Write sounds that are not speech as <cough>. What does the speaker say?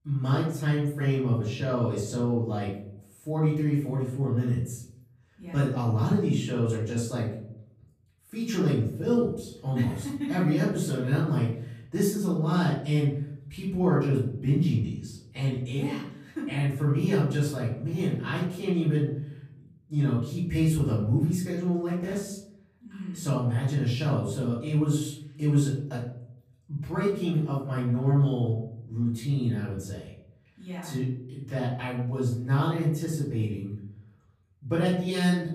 my time frame of a show is so like 43 44 minutes yeah. but a lot of these shows are just like feature length films almost <laughs> every episode and i'm like this is a lot and people are just binging these and it, yeah. <laughs> and for me i'm just like man i can't even you know keep pace with a movie schedule like this mm-hmm. so imagine a show so it was it was a breaking of my normal Routine, I would say, yeah. To that, I was not anticipating, but at the end,